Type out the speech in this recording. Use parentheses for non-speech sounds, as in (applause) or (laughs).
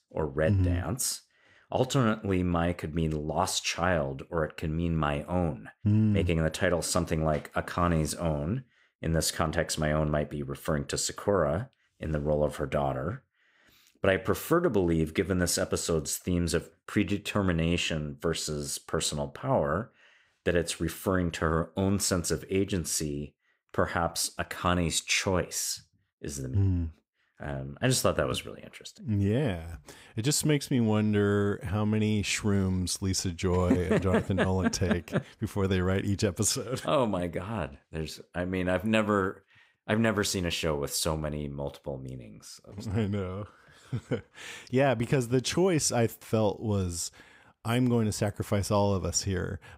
or Red mm-hmm. Dance. Alternately, my could mean lost child, or it can mean my own, mm. making the title something like Akane's own. In this context, my own might be referring to Sakura in the role of her daughter. But I prefer to believe, given this episode's themes of predetermination versus personal power, that it's referring to her own sense of agency. Perhaps Akane's choice is the meaning. Mm um i just thought that was really interesting yeah it just makes me wonder how many shrooms lisa joy and jonathan (laughs) nolan take before they write each episode oh my god there's i mean i've never i've never seen a show with so many multiple meanings of stuff. i know (laughs) yeah because the choice i felt was i'm going to sacrifice all of us here